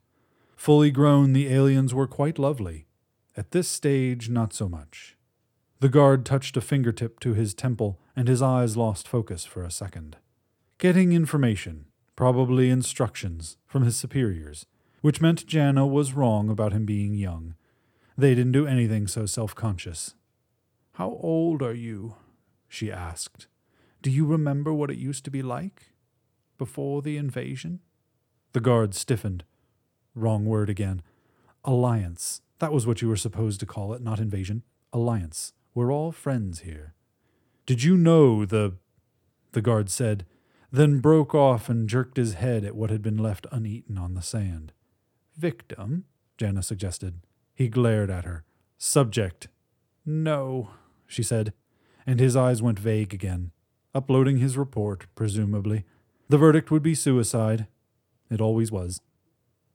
fully grown the aliens were quite lovely at this stage not so much. The guard touched a fingertip to his temple, and his eyes lost focus for a second. Getting information, probably instructions, from his superiors, which meant Janna was wrong about him being young. They didn't do anything so self conscious. How old are you? she asked. Do you remember what it used to be like before the invasion? The guard stiffened. Wrong word again. Alliance. That was what you were supposed to call it, not invasion. Alliance. We're all friends here, did you know the the guard said, then broke off and jerked his head at what had been left uneaten on the sand? Victim Janna suggested he glared at her subject no, she said, and his eyes went vague again, uploading his report, presumably, the verdict would be suicide. It always was